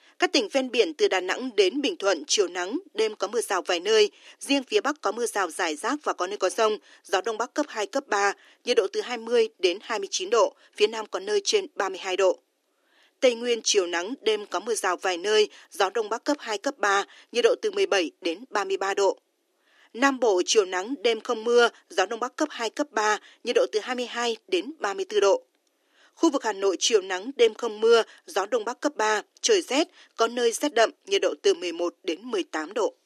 Các tỉnh ven biển từ Đà Nẵng đến Bình Thuận, chiều nắng, đêm có mưa rào vài nơi. Riêng phía Bắc có mưa rào rải rác và có nơi có rông, gió Đông Bắc cấp 2, cấp 3, nhiệt độ từ 20 đến 29 độ, phía Nam có nơi trên 32 độ. Tây Nguyên, chiều nắng, đêm có mưa rào vài nơi, gió Đông Bắc cấp 2, cấp 3, nhiệt độ từ 17 đến 33 độ. Nam Bộ, chiều nắng, đêm không mưa, gió Đông Bắc cấp 2, cấp 3, nhiệt độ từ 22 đến 34 độ. Khu vực Hà Nội chiều nắng, đêm không mưa, gió đông bắc cấp 3, trời rét, có nơi rét đậm, nhiệt độ từ 11 đến 18 độ.